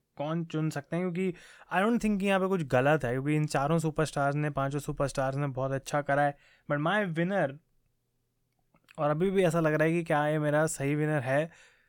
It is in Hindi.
कौन चुन सकते हैं क्योंकि आई डोंट थिंक यहाँ पे कुछ गलत है क्योंकि इन चारों सुपरस्टार्स ने पांचों सुपरस्टार्स ने बहुत अच्छा करा है बट माय विनर और अभी भी ऐसा लग रहा है कि क्या ये मेरा सही विनर है